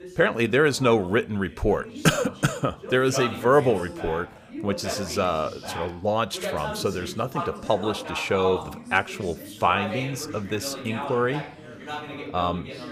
apparently there is no written report, there is a verbal report, from which this is uh, sort of launched from. So there's nothing to publish to show the actual findings of this inquiry. Um,